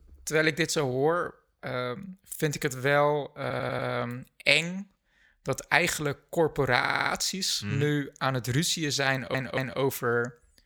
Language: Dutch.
terwijl ik dit zo hoor... Uh, vind ik het wel um, eng... dat eigenlijk corporaties... Mm. nu aan het ruzieën zijn over...